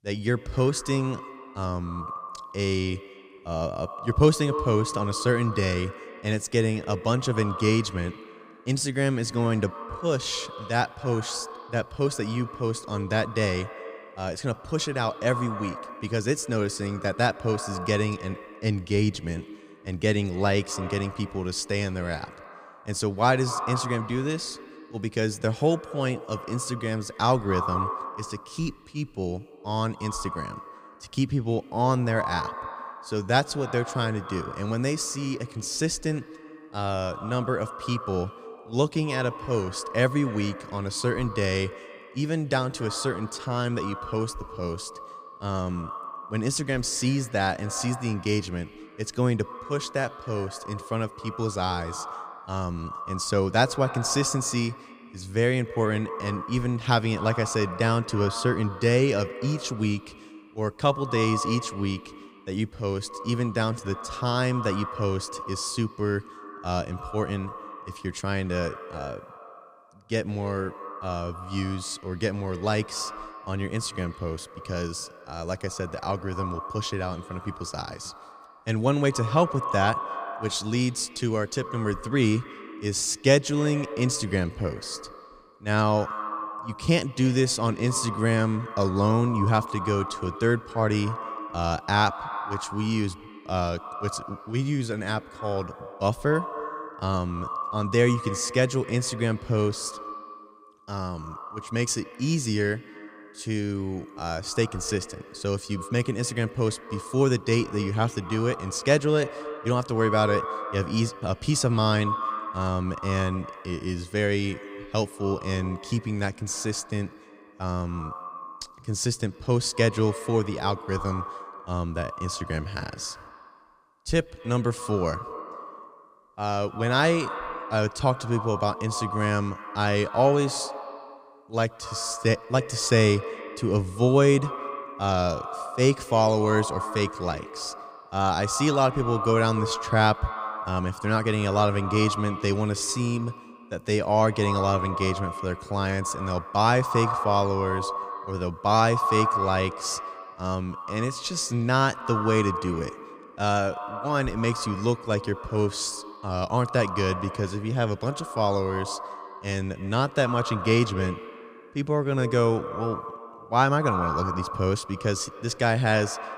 that you're posting um, a, uh, a you're posting a post on a certain day and it's getting a bunch of engagement instagram is going to push that post that post that you post on that day uh, it's going to push it out every week because it's noticing that that post is getting an Engagement and getting likes and getting people to stay in their app. And so, why does Instagram do this? Well, because the whole point of Instagram's algorithm is to keep people on Instagram, to keep people on their app. So, that's what they're trying to do. And when they see a consistent uh, number of people looking at a post every week on a certain day, even down to a certain time that you post the post, um, when Instagram sees that and sees the engagement, it's going to push that post in front of people's eyes. Um, and so that's why consistency is very important. And even having it, like I said, down to a certain day of each week or a couple days each week that you post, even down to the time that you post, is super uh, important if you're trying to uh, get more uh, views or get more likes. On your Instagram post, because uh, like I said, the algorithm will push it out in front of people's eyes. And one way to help with that, which leads to our tip number three, is scheduling Instagram posts. Now, you can't do this on Instagram alone. You have to go to a third party uh, app, which we use. Uh, which we use an app called Buffer. Um, on there, you can schedule Instagram posts, um, which makes it easier to uh, stay consistent so if you make an instagram post before the date that you have to do it and schedule it you don't have to worry about it you have ease, a peace of mind um, and it is very helpful in keeping that consistent um, consistent post schedule for the algorithm um, that instagram has tip number four uh, when i, I talk to people about instagram i always like to st- like to say to avoid uh, fake followers or fake likes. Uh, I see a lot of people go down this trap um, if they're not getting a lot of engagement they want to seem that they are getting a lot of engagement for their clients and they'll buy fake followers or they'll buy fake likes um, and it's just not the way to do it. Uh, one, it makes you look like your posts uh, aren't that good because if you have a bunch of followers and not that much engagement, People are gonna go well. Why am I gonna want to look at these posts? Because this guy has